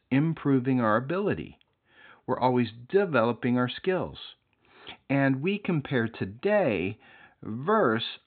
improving our ability, we're always developing our skills. And we compare today versus